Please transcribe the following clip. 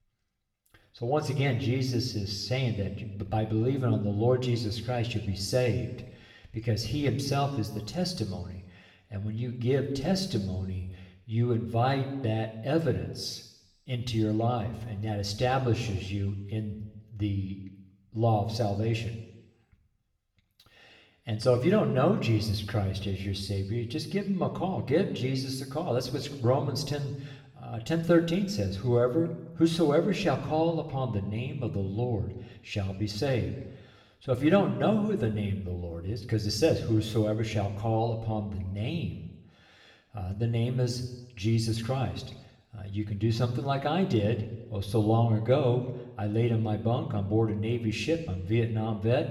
So, once again, Jesus is saying that by believing on the Lord Jesus Christ, you'll be saved because he himself is the testimony. And when you give testimony, you invite that evidence into your life and that establishes you in the law of salvation. And so if you don't know Jesus Christ as your Savior, just give him a call. Give Jesus a call. That's what Romans 10 1013 uh, says. Whoever, whosoever shall call upon the name of the Lord shall be saved. So if you don't know who the name of the Lord is, because it says Whosoever shall call upon the name, uh, the name is Jesus Christ. Uh, you can do something like I did. Oh, so long ago, I laid in my bunk on board a Navy ship. I'm a Vietnam vet,